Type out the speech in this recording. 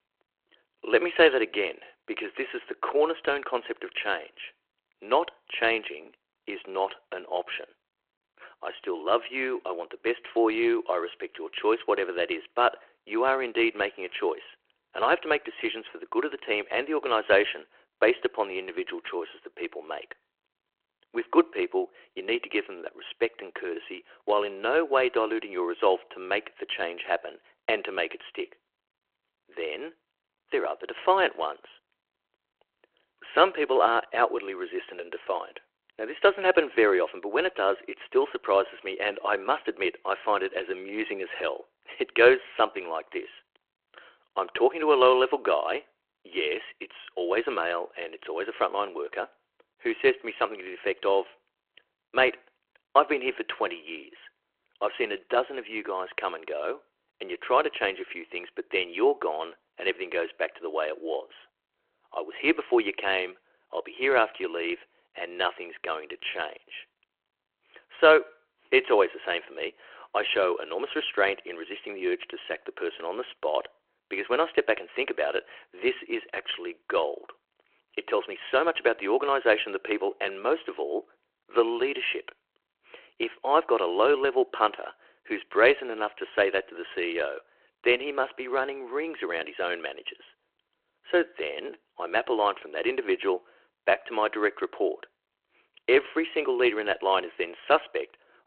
Let me say that again, because this is the cornerstone concept of change. Not changing is not an option. I still love you. I want the best for you. I respect your choice, whatever that is. But you are indeed making a choice. And I have to make decisions for the good of the team and the organization based upon the individual choices that people make. With good people, you need to give them that respect and courtesy while in no way diluting your resolve to make the change happen and to make it stick. Then there are the defiant ones. Some people are outwardly resistant and defiant. Now, this doesn't happen very often, but when it does, it still surprises me, and I must admit, I find it as amusing as hell. It goes something like this I'm talking to a low level guy. Yes, it's always a male and it's always a frontline worker. Who says to me something to the effect of, Mate, I've been here for 20 years. I've seen a dozen of you guys come and go, and you try to change a few things, but then you're gone and everything goes back to the way it was. I was here before you came, I'll be here after you leave, and nothing's going to change. So, it's always the same for me. I show enormous restraint in resisting the urge to sack the person on the spot because when I step back and think about it, this is actually gold. It tells me so much about the organization, the people, and most of all, the leadership. If I've got a low level punter who's brazen enough to say that to the CEO, then he must be running rings around his own managers. So then I map a line from that individual back to my direct report. Every single leader in that line is then suspect